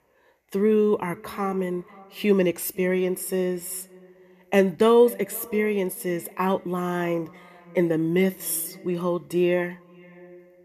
through our common human experiences and those experiences outlined. In the myths we hold dear,